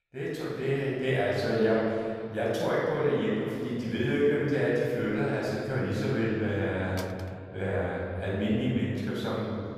Det, det, det, det altså, jeg, jeg tror ikke på, at det hjælper, fordi de ved jo ikke, hvem det er, de flytter. Altså, det kan jo lige så vel være, være almindelige mennesker, som